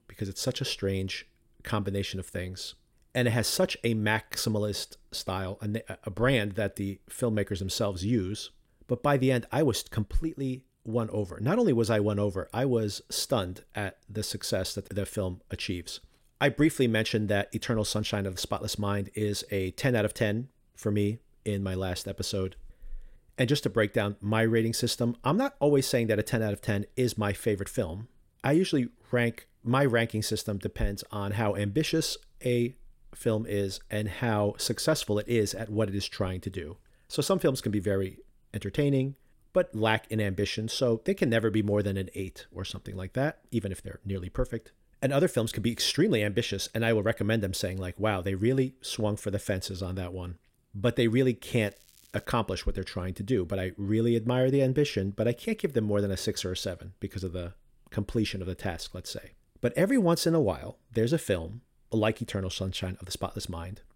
Because it's such a strange combination of things and it has such a maximalist style and a brand that the filmmakers themselves use. But by the end, I was completely won over. Not only was I won over, I was stunned at the success that the film achieves. I briefly mentioned that Eternal Sunshine of the Spotless Mind is a 10 out of 10. For me, in my last episode. And just to break down my rating system, I'm not always saying that a 10 out of 10 is my favorite film. I usually rank my ranking system depends on how ambitious a film is and how successful it is at what it is trying to do. So some films can be very entertaining, but lack in ambition. So they can never be more than an eight or something like that, even if they're nearly perfect. And other films can be extremely ambitious. And I will recommend them saying, like, wow, they really swung for the fences on that one. But they really can't accomplish what they're trying to do. But I really admire the ambition, but I can't give them more than a six or a seven because of the completion of the task, let's say. But every once in a while, there's a film, like Eternal Sunshine of the Spotless Mind,